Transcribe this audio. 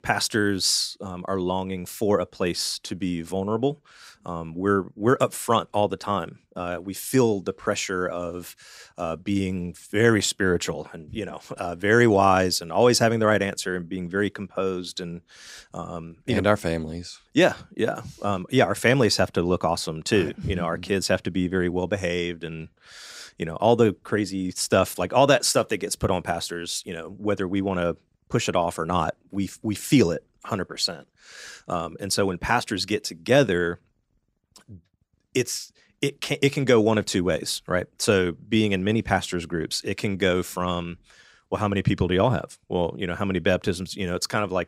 pastors um, are longing for a place to be vulnerable. Um, we're we're upfront all the time. Uh, we feel the pressure of uh, being very spiritual and you know uh, very wise and always having the right answer and being very composed. And um, and know, our families, yeah, yeah, um, yeah. Our families have to look awesome too. You know, our kids have to be very well behaved and you know all the crazy stuff, like all that stuff that gets put on pastors. You know, whether we want to. Push it off or not? We we feel it 100. Um, percent And so when pastors get together, it's it can, it can go one of two ways, right? So being in many pastors' groups, it can go from, well, how many people do y'all have? Well, you know, how many baptisms? You know, it's kind of